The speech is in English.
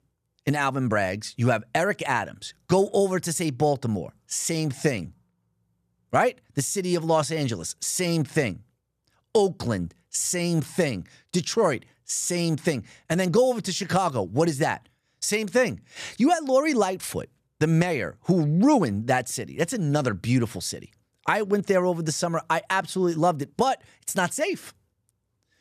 in Alvin Braggs. You have Eric Adams. Go over to, say, Baltimore, same thing, right? The city of Los Angeles, same thing. Oakland, same thing. Detroit, same thing. And then go over to Chicago. What is that? Same thing. You had Lori Lightfoot, the mayor, who ruined that city. That's another beautiful city. I went there over the summer. I absolutely loved it, but it's not safe.